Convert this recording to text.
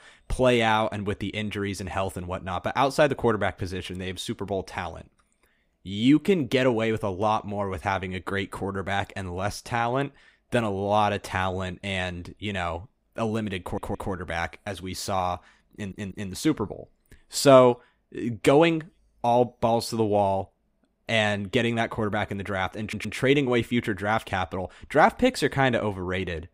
play out and with the injuries and health and whatnot. But outside the quarterback position, they have Super Bowl talent. You can get away with a lot more with having a great quarterback and less talent than a lot of talent and, you know, a limited quarterback as we saw in the Super Bowl. So going all balls to the wall and getting that quarterback in the draft and trading away future draft capital. Draft picks are kind of overrated